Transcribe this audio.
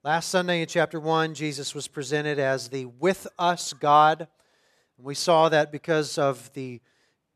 Last Sunday in chapter one, Jesus was presented as the with us God. And we saw that because of the,